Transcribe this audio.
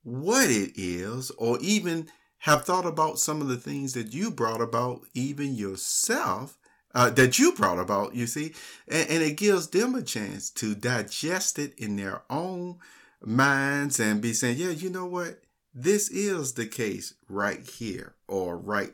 what it is or even have thought about some of the things that you brought about even yourself uh, that you brought about you see and, and it gives them a chance to digest it in their own minds and be saying yeah you know what this is the case right here or